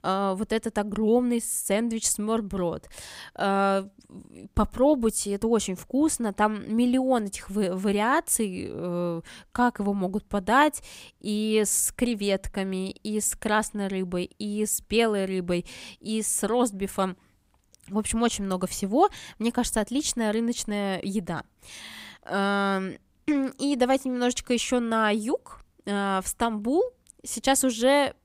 э, вот этот огромный сэндвич с морброд э, попробуйте это очень вкусно там миллион этих вариаций э, как его могут подать и с креветками и с красной рыбой и с белой рыбой и с ростбифом в общем очень много всего мне кажется отличная рыночная еда э, и давайте немножечко еще на юг в Стамбул сейчас уже